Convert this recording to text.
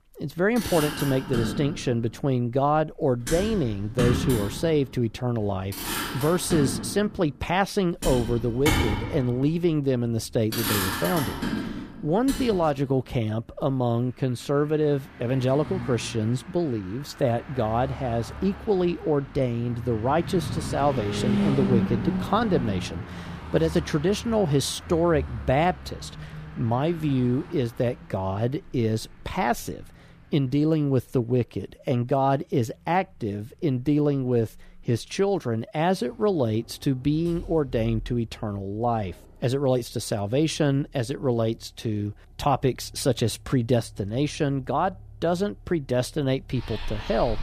it's very important to make the distinction between God ordaining those who are saved to eternal life versus simply passing over the wicked and leaving them in the state that they were found in. One theological camp among conservative evangelical Christians believes that God has equally ordained the righteous to salvation and the wicked to condemnation. But as a traditional historic Baptist, my view is that God is passive in dealing with the wicked and God is active in dealing with his children as it relates to being ordained to eternal life. As it relates to salvation, as it relates to topics such as predestination, God doesn't predestinate people to hell.